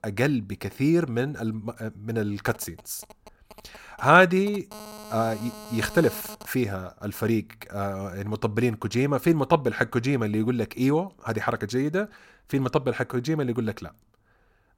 اقل بكثير من الم... من هذه آه يختلف فيها الفريق آه المطبلين كوجيما في المطبل حق كوجيما اللي يقول لك ايوه هذه حركة جيدة في المطبل حق كوجيما اللي يقول لك لا